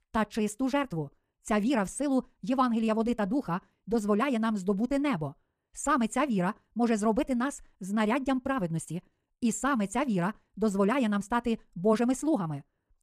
та чисту жертву. Ця віра в силу Євангелія води та духа дозволяє нам здобути небо. Саме ця віра може зробити нас знаряддям праведності. І саме ця віра дозволяє нам стати Божими слугами.